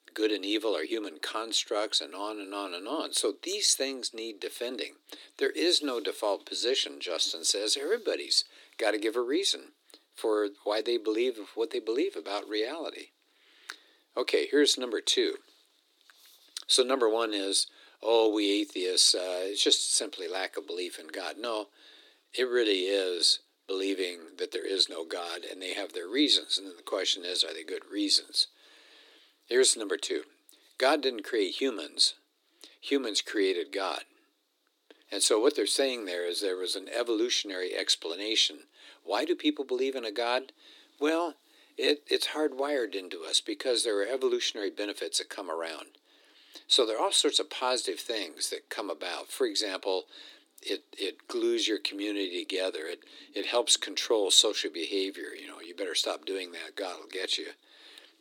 Good and evil are human constructs, and on and on and on. So these things need defending. There is no default position, Justin says. Everybody's got to give a reason for why they believe what they believe about reality. Okay, here's number two. So, number one is, Oh, we atheists, uh, it's just simply lack of belief in God. No, it really is believing that there is no God and they have their reasons. And then the question is are they good reasons? Here's number two God didn't create humans, humans created God. And so what they're saying there is there was an evolutionary explanation. Why do people believe in a God? Well, it, it's hardwired into us because there are evolutionary benefits that come around. So there are all sorts of positive things that come about. For example, it it glues your community together. It it helps control social behavior. You know, you better stop doing that, God'll get you.